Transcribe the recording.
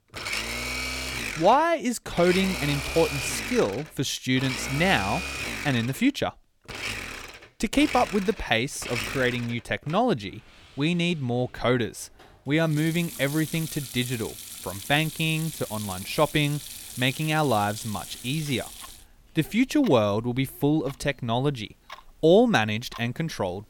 Why is coding an important skill for students now and in the future? To keep up with the pace of creating new technology, we need more coders. We are moving everything to digital, from banking to online shopping. Making our lives much easier. The future world will be full of technology, all managed and controlled